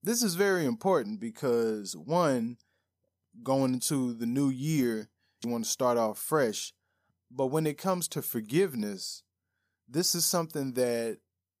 this is very important because, one, going into the new year, you want to start off fresh. But when it comes to forgiveness, this is something that